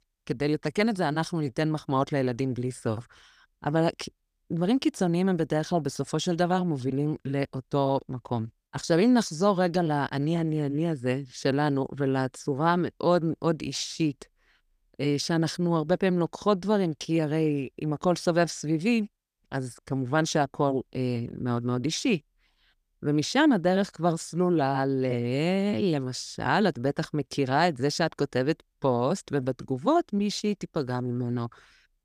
כדי לתקן את זה, אנחנו ניתן מחמאות לילדים בלי סוף. אבל דברים קיצוניים הם בדרך כלל בסופו של דבר מובילים לאותו מקום. עכשיו, אם נחזור רגע ל"אני, אני, אני" הזה" שלנו, ולצורה מאוד מאוד אישית, אה, שאנחנו הרבה פעמים לוקחות דברים, כי הרי אם הכל סובב סביבי, אז כמובן שהכול אה, מאוד מאוד אישי. ומשם הדרך כבר סלולה ל... למשל, את בטח מכירה את זה שאת כותבת פוסט, ובתגובות מישהי תיפגע ממנו.